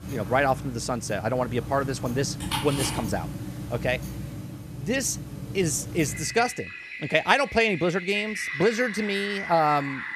you know right off into the sunset. I don't want to be a part of this when this when this comes out." Okay, this is is disgusting. Okay, I don't play any Blizzard games. Blizzard to me um